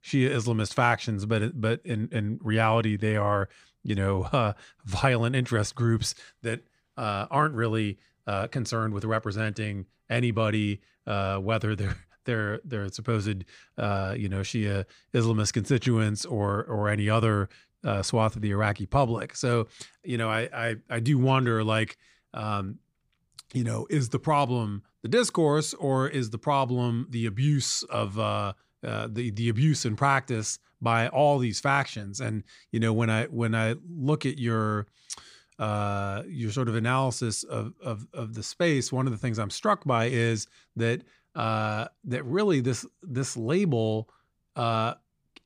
Shia Islamist factions but but in, in reality they are you know uh, violent interest groups that uh aren't really uh concerned with representing anybody uh whether they're they're they're supposed uh you know Shia Islamist constituents or or any other uh, swath of the Iraqi public so you know i i, I do wonder like um, you know is the problem the discourse or is the problem the abuse of uh, uh the, the abuse in practice by all these factions and you know when i when i look at your uh, your sort of analysis of, of of the space one of the things i'm struck by is that uh, that really this this label